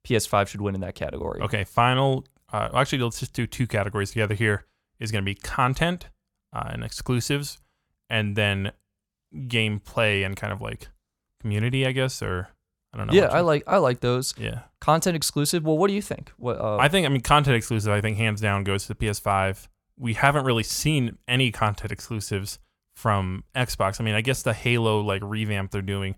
ps5 should win in that category okay final uh, actually, let's just do two categories together here is going to be content uh, and exclusives and then gameplay and kind of like community, I guess, or I don't know. Yeah, I mean. like I like those. Yeah. Content exclusive. Well, what do you think? What, uh, I think I mean, content exclusive, I think hands down goes to the PS5. We haven't really seen any content exclusives from Xbox. I mean, I guess the Halo like revamp they're doing.